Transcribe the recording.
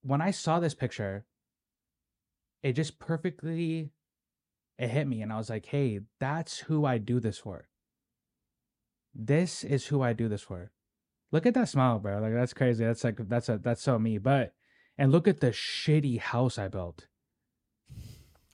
when i saw this picture it just perfectly it hit me and i was like hey that's who i do this for this is who i do this for Look at that smile, bro! Like that's crazy. That's like that's a, that's so me. But and look at the shitty house I built.